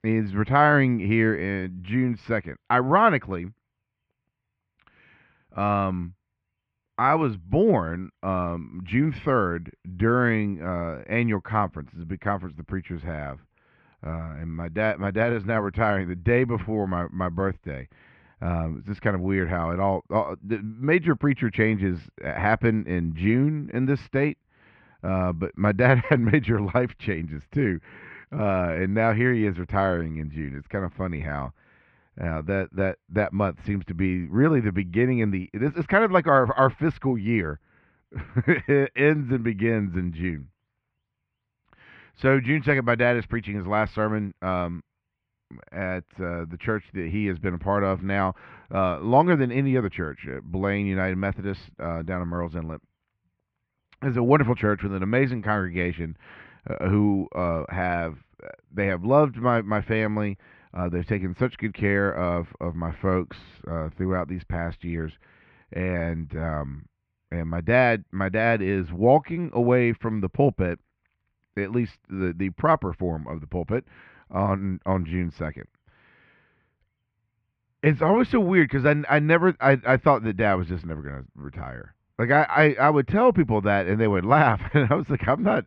He's retiring here in june 2nd ironically um I was born um June third during uh annual conference. It's a big conference the preachers have. Uh and my dad my dad is now retiring the day before my my birthday. Um uh, it's just kind of weird how it all, all the major preacher changes happen in June in this state. Uh but my dad had major life changes too. Uh and now here he is retiring in June. It's kind of funny how now, that that that month seems to be really the beginning in the this is kind of like our, our fiscal year It ends and begins in June. So June second, my dad is preaching his last sermon um, at uh, the church that he has been a part of now uh, longer than any other church, uh, Blaine United Methodist uh, down in Merle's Inlet. It's a wonderful church with an amazing congregation uh, who uh, have they have loved my my family. Uh, they've taken such good care of, of my folks uh, throughout these past years, and um, and my dad my dad is walking away from the pulpit, at least the the proper form of the pulpit, on on June second. It's always so weird because I I never I, I thought that dad was just never gonna retire. Like I, I, I would tell people that and they would laugh and I was like I'm not